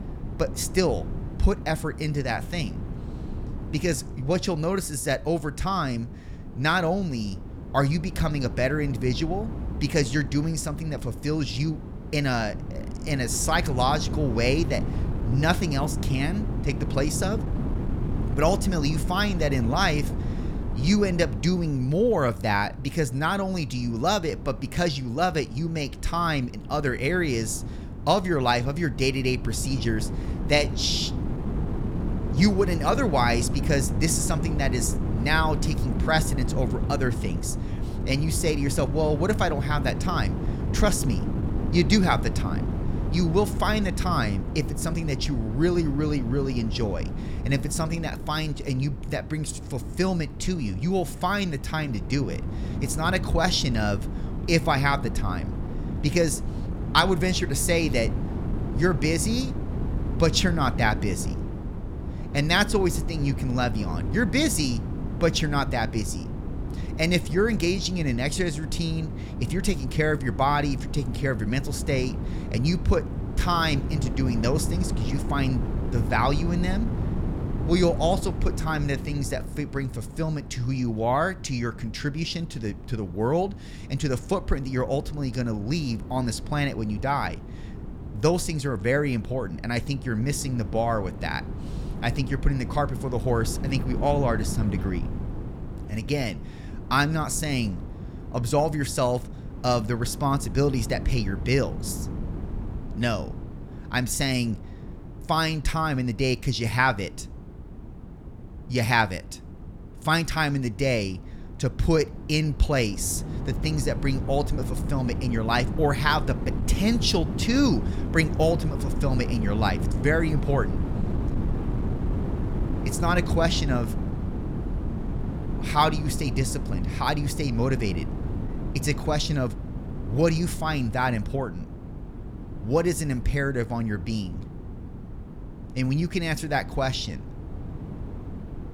but still put effort into that thing because what you'll notice is that over time not only are you becoming a better individual because you're doing something that fulfills you in a in a psychological way that nothing else can take the place of but ultimately you find that in life you end up doing more of that because not only do you love it, but because you love it, you make time in other areas of your life, of your day to day procedures that you wouldn't otherwise, because this is something that is now taking precedence over other things. And you say to yourself, well, what if I don't have that time? Trust me, you do have the time you will find the time if it's something that you really really really enjoy and if it's something that finds and you that brings fulfillment to you you will find the time to do it it's not a question of if i have the time because i would venture to say that you're busy but you're not that busy and that's always the thing you can levy on you're busy but you're not that busy and if you're engaging in an exercise routine, if you're taking care of your body, if you're taking care of your mental state, and you put time into doing those things because you find the value in them, well you'll also put time into things that f- bring fulfillment to who you are, to your contribution to the to the world and to the footprint that you're ultimately going to leave on this planet when you die. Those things are very important and I think you're missing the bar with that. I think you're putting the cart before the horse. I think we all are to some degree. And again, I'm not saying absolve yourself of the responsibilities that pay your bills. No. I'm saying find time in the day because you have it. You have it. Find time in the day to put in place the things that bring ultimate fulfillment in your life or have the potential to bring ultimate fulfillment in your life. It's very important. It's not a question of. How do you stay disciplined? How do you stay motivated? It's a question of what do you find that important? What is an imperative on your being? And when you can answer that question,